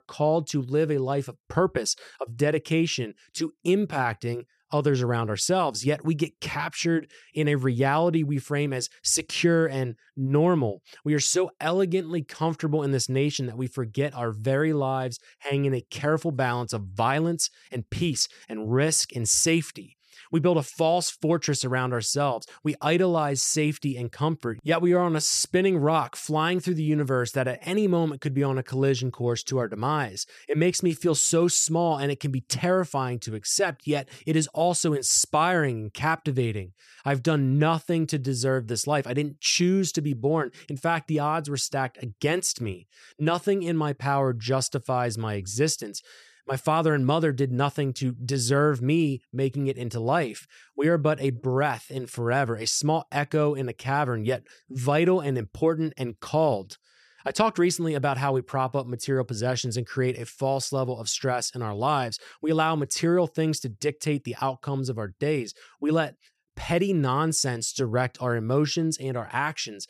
called to live a life of purpose, of dedication to impacting others around ourselves yet we get captured in a reality we frame as secure and normal we are so elegantly comfortable in this nation that we forget our very lives hang in a careful balance of violence and peace and risk and safety we build a false fortress around ourselves. We idolize safety and comfort, yet we are on a spinning rock flying through the universe that at any moment could be on a collision course to our demise. It makes me feel so small and it can be terrifying to accept, yet it is also inspiring and captivating. I've done nothing to deserve this life. I didn't choose to be born. In fact, the odds were stacked against me. Nothing in my power justifies my existence. My father and mother did nothing to deserve me making it into life. We are but a breath in forever, a small echo in a cavern, yet vital and important and called. I talked recently about how we prop up material possessions and create a false level of stress in our lives. We allow material things to dictate the outcomes of our days. We let petty nonsense direct our emotions and our actions.